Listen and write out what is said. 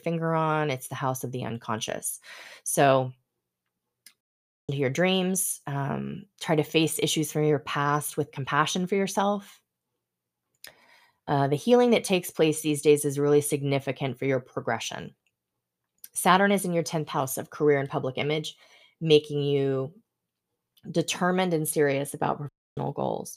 finger on. It's the house of the unconscious. So attention to your dreams. Um, try to face issues from your past with compassion for yourself. Uh, the healing that takes place these days is really significant for your progression. Saturn is in your 10th house of career and public image. Making you determined and serious about professional goals.